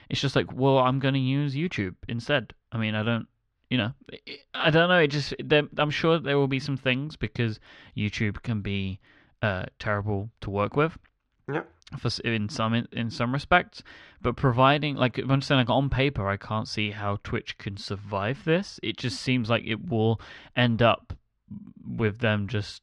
it's just like well i'm going to use youtube instead i mean i don't you know i don't know it just there, i'm sure there will be some things because youtube can be uh, terrible to work with yep. for in some in some respects but providing like i'm saying like on paper i can't see how twitch can survive this it just seems like it will end up with them just